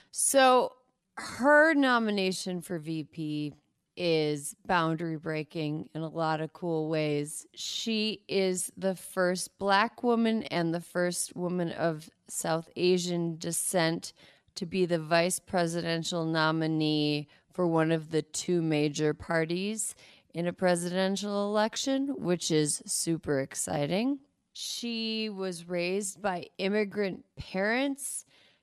So her nomination for VP. Is boundary breaking in a lot of cool ways. She is the first black woman and the first woman of South Asian descent to be the vice presidential nominee for one of the two major parties in a presidential election, which is super exciting. She was raised by immigrant parents.